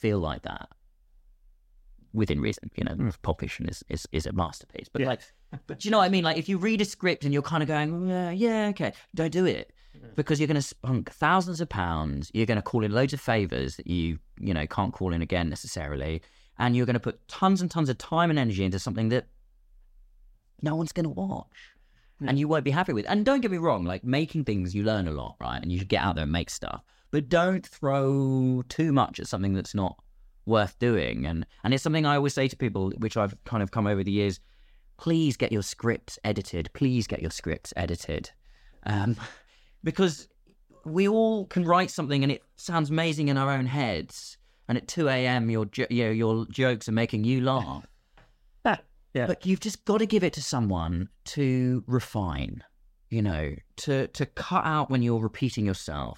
feel like that. Within reason, you know, Popish is is, is a masterpiece, but yes. like, but you know what I mean? Like, if you read a script and you're kind of going, well, yeah, okay, don't do it, because you're going to spunk thousands of pounds, you're going to call in loads of favors that you you know can't call in again necessarily, and you're going to put tons and tons of time and energy into something that no one's going to watch, hmm. and you won't be happy with. And don't get me wrong, like making things, you learn a lot, right? And you should get out there and make stuff, but don't throw too much at something that's not worth doing and and it's something i always say to people which i've kind of come over the years please get your scripts edited please get your scripts edited um because we all can write something and it sounds amazing in our own heads and at 2am your jo- you know, your jokes are making you laugh but yeah but you've just got to give it to someone to refine you know to to cut out when you're repeating